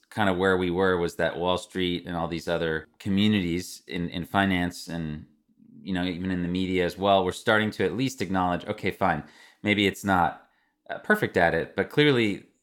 kind of where we were was that wall street and all these other communities in, in finance and you know even in the media as well we're starting to at least acknowledge okay fine maybe it's not perfect at it but clearly